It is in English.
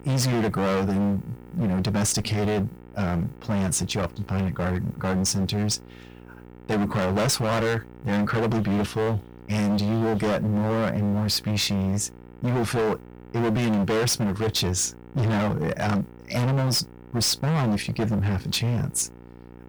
easier to grow than you know domesticated um, plants that you often find at garden garden centers they require less water they're incredibly beautiful, and you will get more and more species. You will feel it will be an embarrassment of riches. You know, um, animals respond if you give them half a chance,